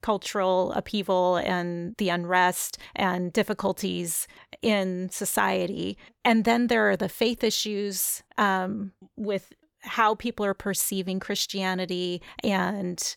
cultural upheaval and the unrest and difficulties in society, and then there are the faith issues um, with how people are perceiving Christianity and